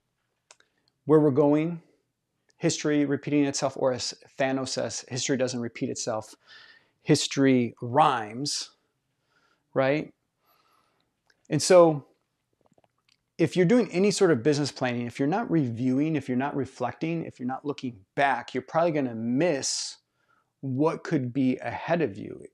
where we're going, history repeating itself, or as Thanos says, history doesn't repeat itself, history rhymes, right? And so if you're doing any sort of business planning if you're not reviewing if you're not reflecting if you're not looking back you're probably going to miss what could be ahead of you